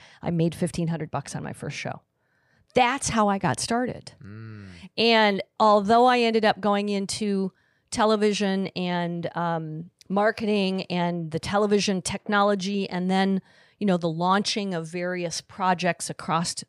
I made 1,500 dollars on my first show. That's how I got started. Mm. And although I ended up going into television and um, marketing and the television technology, and then you know the launching of various projects across